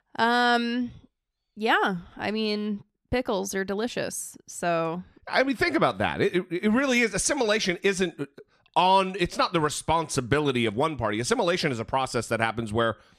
yeah i mean pickles are delicious so i mean think about that it, it really is assimilation isn't on it's not the responsibility of one party assimilation is a process that happens where